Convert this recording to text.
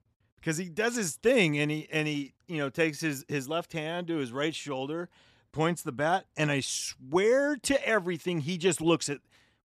because he does his thing, and he and he you know takes his his left hand to his right shoulder, points the bat, and I swear to everything, he just looks at